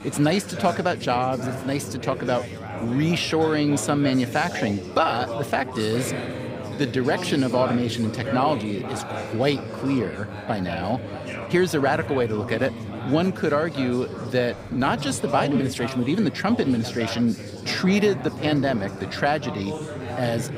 it's nice to talk about jobs. It's nice to talk about reshoring some manufacturing. But the fact is, the direction of automation and technology is quite clear by now. Here's a radical way to look at it one could argue that not just the Biden administration, but even the Trump administration treated the pandemic, the tragedy, as